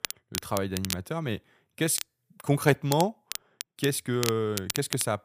le travail d'animateur mais qu'est-ce, concrètement qu'est ce que qu'est ce que ça